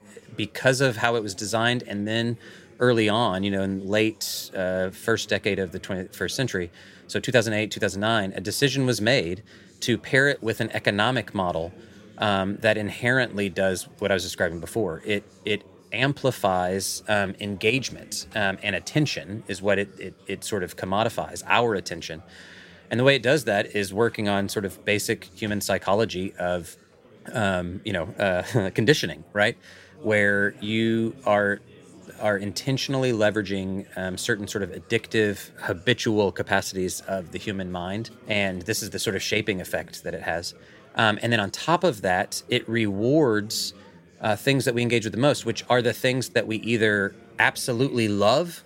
because of how it was designed and then early on, you know, in the late uh, first decade of the 21st century, so 2008, 2009, a decision was made to pair it with an economic model um, that inherently does what I was describing before it it amplifies um, engagement um, and attention is what it, it it sort of commodifies our attention and the way it does that is working on sort of basic human psychology of um, you know uh, conditioning right where you are are intentionally leveraging um, certain sort of addictive habitual capacities of the human mind and this is the sort of shaping effect that it has um, and then on top of that it rewards uh, things that we engage with the most which are the things that we either Absolutely love